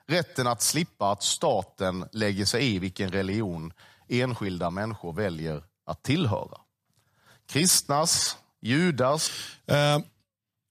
rätten att slippa att staten lägger sig i vilken religion enskilda människor väljer att tillhöra. Kristnas, Judas.